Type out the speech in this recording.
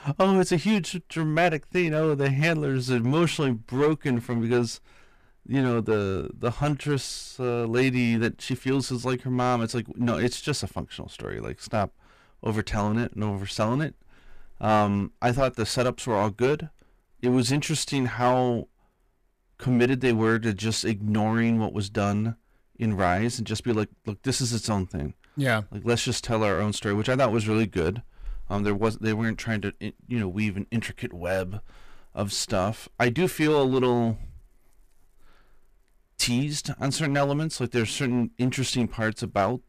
oh, it's a huge dramatic thing. Oh, the handler is emotionally broken from because, you know, the the huntress uh, lady that she feels is like her mom. It's like, no, it's just a functional story. Like, stop telling it and overselling it. um I thought the setups were all good. It was interesting how committed they were to just ignoring what was done in Rise and just be like, look, this is its own thing. Yeah. Like let's just tell our own story, which I thought was really good. Um, there was they weren't trying to you know weave an intricate web of stuff. I do feel a little teased on certain elements. Like there's certain interesting parts about